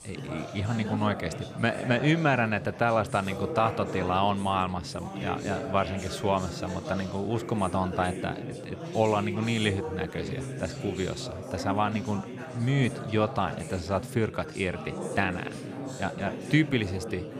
ihan niin kuin oikeasti. Mä, mä ymmärrän, että tällaista niin kuin tahtotilaa on maailmassa ja, ja varsinkin Suomessa, mutta niin kuin uskomatonta, että, että, että ollaan niin, kuin niin lyhytnäköisiä tässä kuviossa. Että sä vaan niin kuin myyt jotain, että sä saat fyrkat irti tänään. Ja, ja tyypillisesti